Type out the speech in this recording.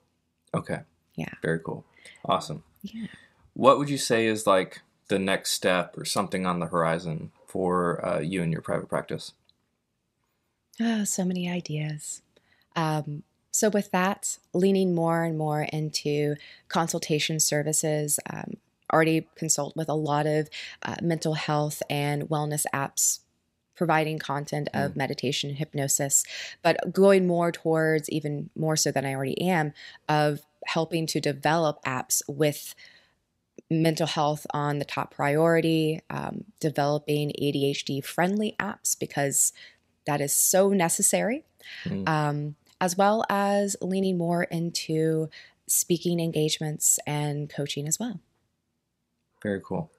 Okay. Yeah. Very cool. Awesome. Yeah. What would you say is like the next step or something on the horizon for uh you and your private practice? Oh, so many ideas. Um so with that leaning more and more into consultation services um, already consult with a lot of uh, mental health and wellness apps providing content of mm. meditation and hypnosis but going more towards even more so than i already am of helping to develop apps with mental health on the top priority um, developing adhd friendly apps because that is so necessary mm. um, as well as leaning more into speaking engagements and coaching as well. Very cool.